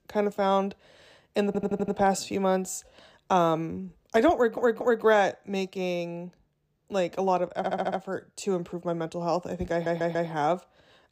kind of found in the past few months um, i don't regret making like a lot of effort to improve my mental health i think i have